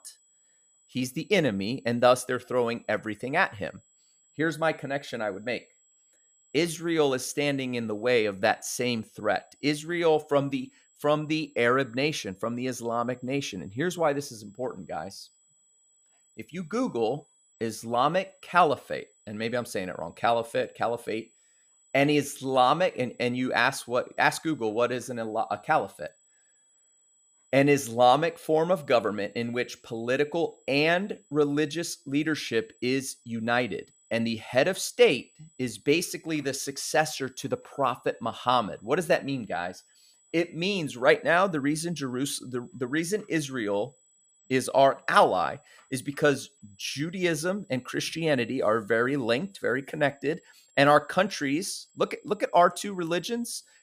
he's the enemy, and thus they're throwing everything at him. Here's my connection I would make. Israel is standing in the way of that same threat. Israel from the from the Arab nation, from the Islamic nation. And here's why this is important, guys. If you Google Islamic caliphate, and maybe I'm saying it wrong, caliphate, caliphate, an Islamic, and Islamic and you ask what ask Google what is an a caliphate? An Islamic form of government in which political and religious leadership is united and the head of state is basically the successor to the prophet muhammad what does that mean guys it means right now the reason jerusalem the, the reason israel is our ally is because judaism and christianity are very linked very connected and our countries look at look at our two religions